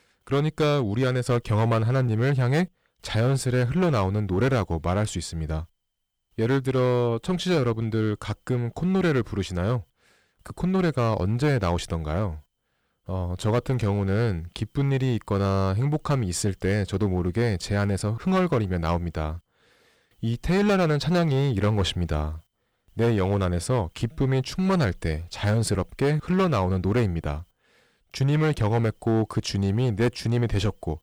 그러니까 우리 안에서 경험한 하나님을 향해 자연스레 흘러나오는 노래라고 말할 수 있습니다 예를 들어 청취자 여러분들 가끔 콧노래를 부르시나요? 그 콧노래가 언제 나오시던가요? 어, 저 같은 경우는 기쁜 일이 있거나 행복함이 있을 때 저도 모르게 제 안에서 흥얼거리며 나옵니다. 이 테일라라는 찬양이 이런 것입니다. 내 영혼 안에서 기쁨이 충만할 때 자연스럽게 흘러나오는 노래입니다. 주님을 경험했고 그 주님이 내 주님이 되셨고